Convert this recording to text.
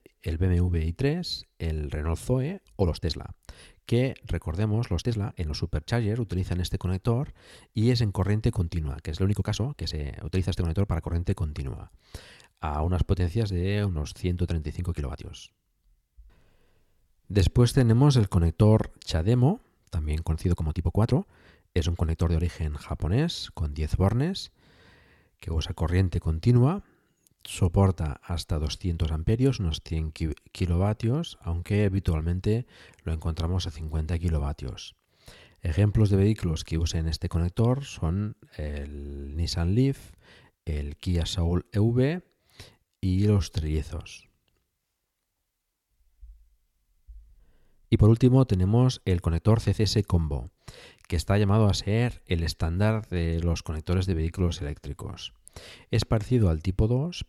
el BMW i3, el Renault Zoe o los Tesla. Que recordemos, los Tesla en los superchargers utilizan este conector y es en corriente continua, que es el único caso que se utiliza este conector para corriente continua a unas potencias de unos 135 kilovatios. Después tenemos el conector Chademo, también conocido como tipo 4. Es un conector de origen japonés con 10 bornes que usa corriente continua, soporta hasta 200 amperios, unos 100 kilovatios, aunque habitualmente lo encontramos a 50 kilovatios. Ejemplos de vehículos que usen este conector son el Nissan Leaf, el Kia Soul EV y los Trillizos. Y por último tenemos el conector CCS combo, que está llamado a ser el estándar de los conectores de vehículos eléctricos. Es parecido al tipo 2,